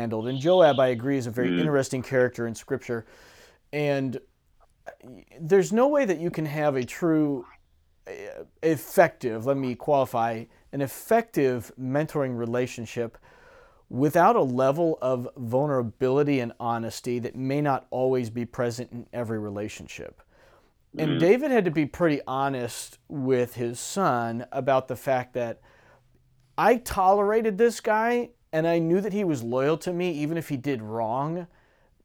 And Joab, I agree, is a very mm-hmm. interesting character in Scripture. And there's no way that you can have a true effective let me qualify an effective mentoring relationship without a level of vulnerability and honesty that may not always be present in every relationship mm-hmm. and david had to be pretty honest with his son about the fact that i tolerated this guy and i knew that he was loyal to me even if he did wrong